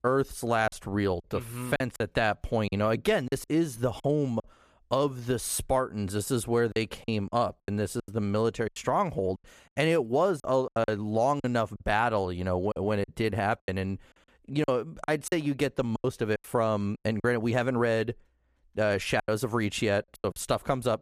Earth's last real mm-hmm. defense. At that point, you know, again, this is the home. Of the Spartans. This is where they came up, and this is the military stronghold. And it was a, a long enough battle, you know, w- when it did happen. And, you know, I'd say you get the most of it from, and granted, we haven't read uh, Shadows of Reach yet. So if stuff comes up,